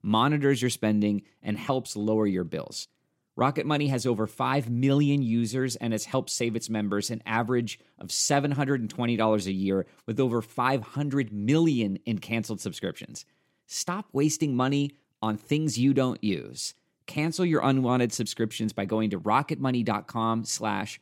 monitors your spending, and helps lower your bills. Rocket Money has over five million users and has helped save its members an average of seven hundred and twenty dollars a year, with over five hundred million in canceled subscriptions. Stop wasting money on things you don't use. Cancel your unwanted subscriptions by going to